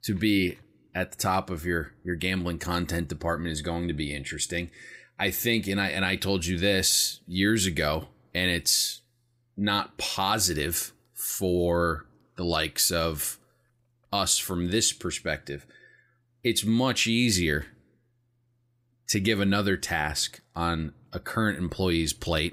to be at the top of your your gambling content department is going to be interesting i think and i and i told you this years ago and it's not positive for the likes of us from this perspective it's much easier to give another task on a current employee's